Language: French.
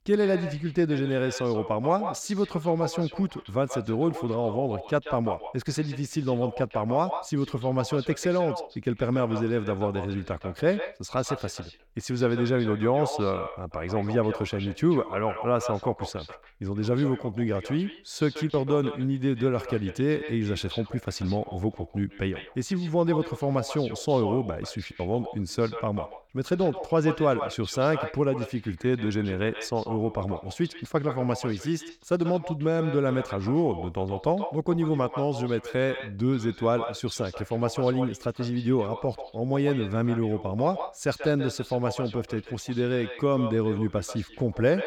Quelle est la difficulté de générer 100 euros par mois Si votre formation coûte 27 euros, il faudra en vendre 4 par mois. Est-ce que c'est difficile d'en vendre 4 par mois Si votre formation est excellente et qu'elle permet à vos élèves d'avoir des résultats concrets, ce sera assez facile. Et si vous avez déjà une audience, euh, hein, par exemple via votre chaîne YouTube, alors là c'est encore plus simple. Ils ont déjà vu vos contenus gratuits, ce qui leur donne une idée de leur qualité et ils achèteront plus facilement vos contenus payants. Et si vous vendez votre formation 100 euros, bah, il suffit d'en vendre une seule par mois. Je mettrai donc 3 étoiles sur 5 pour la difficulté de générer 100 euros par mois. Ensuite, une fois que la formation existe, ça demande tout de même de la mettre à jour de temps en temps. Donc, au niveau maintenance, je mettrai 2 étoiles sur 5. Les formations en ligne stratégie vidéo rapportent en moyenne 20 000 euros par mois. Certaines de ces formations peuvent être considérées comme des revenus passifs complets,